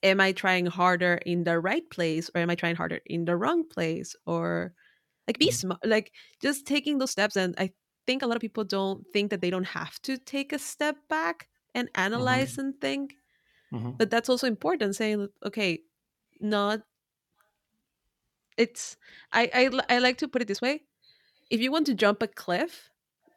am i trying harder in the right place or am i trying harder in the wrong place or like be mm-hmm. smart like just taking those steps and i think a lot of people don't think that they don't have to take a step back and analyze mm-hmm. and think mm-hmm. but that's also important saying okay not it's I, I i like to put it this way if you want to jump a cliff